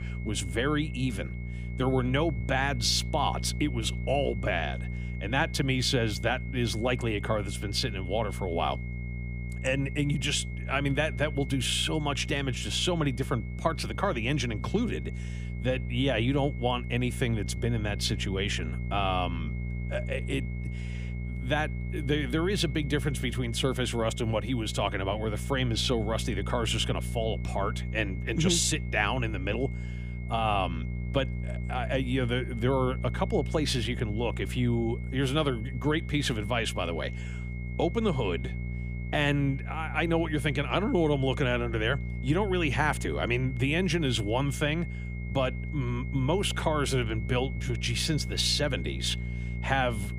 was very even. There were no bad spots. It was all bad. And that to me says that is likely a car that's been sitting in water for a while. And and you just I mean that that will do so much damage to so many different parts of the car, the engine included, that yeah, you don't want anything that's been in that situation. Um, it that there, there is a big difference between surface rust and what he was talking about, where the frame is so rusty the car is just gonna fall apart and, and just mm-hmm. sit down in the middle. Um but uh, uh, you know, the, there are a couple of places you can look if you. Here's another great piece of advice, by the way. Open the hood, and I, I know what you're thinking. I don't know what I'm looking at under there. You don't really have to. I mean, the engine is one thing, but m- most cars that have been built gee, since the '70s have